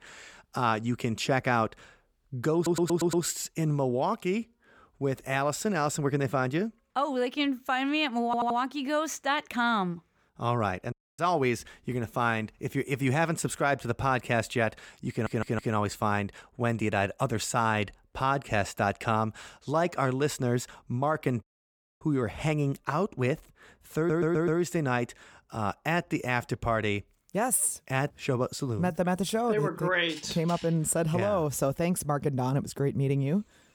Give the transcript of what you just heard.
Uh, you can check out Ghosts in Milwaukee with Allison. Allison, where can they find you? Oh, they can find me at milwaukeeghosts.com. All right. And as always, you're going to find if, you're, if you haven't subscribed to the podcast yet, you can always find Wendy at othersidepodcast.com. Like our listeners, Mark and who you're hanging out with Thursday night uh, at the after party. Yes. At but Saloon. Met them at the show. They, they were they great. Came up and said hello. Yeah. So, thanks, Mark and Don. It was great meeting you.